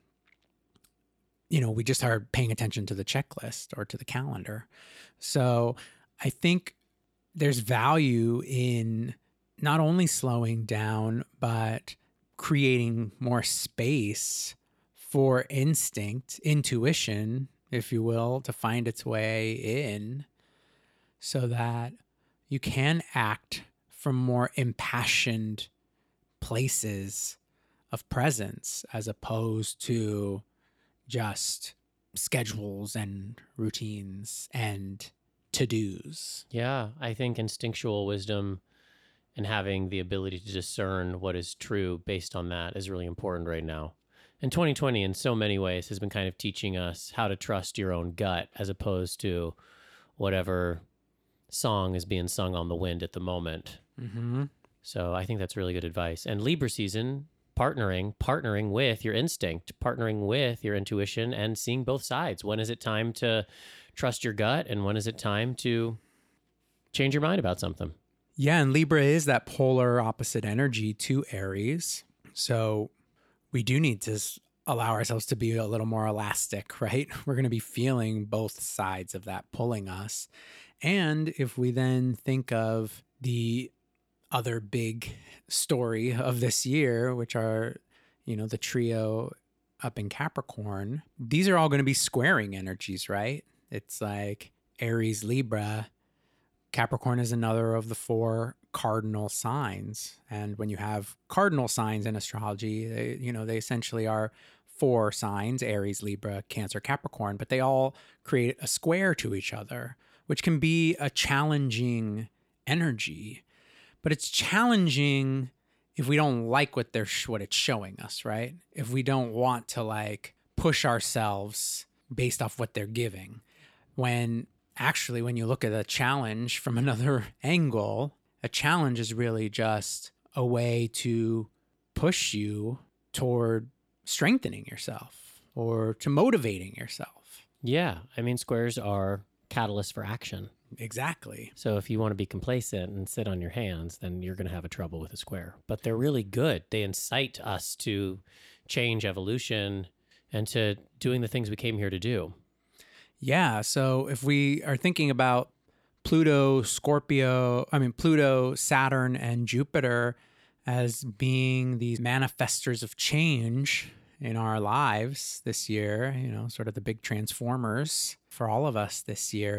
you know we just are paying attention to the checklist or to the calendar so i think there's value in not only slowing down but Creating more space for instinct, intuition, if you will, to find its way in so that you can act from more impassioned places of presence as opposed to just schedules and routines and to do's. Yeah, I think instinctual wisdom and having the ability to discern what is true based on that is really important right now and 2020 in so many ways has been kind of teaching us how to trust your own gut as opposed to whatever song is being sung on the wind at the moment mm-hmm. so i think that's really good advice and libra season partnering partnering with your instinct partnering with your intuition and seeing both sides when is it time to trust your gut and when is it time to change your mind about something yeah, and Libra is that polar opposite energy to Aries. So we do need to allow ourselves to be a little more elastic, right? We're going to be feeling both sides of that pulling us. And if we then think of the other big story of this year, which are, you know, the trio up in Capricorn, these are all going to be squaring energies, right? It's like Aries, Libra. Capricorn is another of the four cardinal signs and when you have cardinal signs in astrology they, you know they essentially are four signs Aries Libra Cancer Capricorn but they all create a square to each other which can be a challenging energy but it's challenging if we don't like what they're sh- what it's showing us right if we don't want to like push ourselves based off what they're giving when Actually, when you look at a challenge from another angle, a challenge is really just a way to push you toward strengthening yourself or to motivating yourself. Yeah, I mean squares are catalysts for action. Exactly. So if you want to be complacent and sit on your hands, then you're going to have a trouble with a square. But they're really good. They incite us to change, evolution and to doing the things we came here to do. Yeah. So if we are thinking about Pluto, Scorpio, I mean, Pluto, Saturn, and Jupiter as being these manifestors of change in our lives this year, you know, sort of the big transformers for all of us this year,